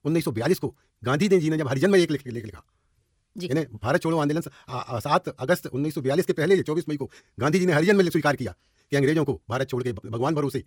उन्नीस को गांधी जी ने जब हरिजन में एक लेख लिख लिख लिखा जी, भारत छोड़ो आंदोलन सात अगस्त 1942 के पहले 24 मई को गांधी जी ने हरिजन में स्वीकार किया कि अंग्रेजों को भारत छोड़ के भगवान भरोसे